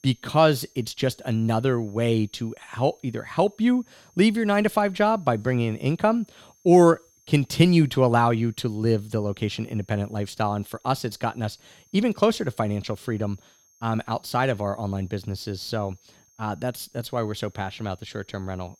because it's just another way to help either help you leave your nine-to-five job by bringing in income, or continue to allow you to live the location-independent lifestyle. And for us, it's gotten us even closer to financial freedom um, outside of our online businesses. So uh, that's that's why we're so passionate about the short-term rental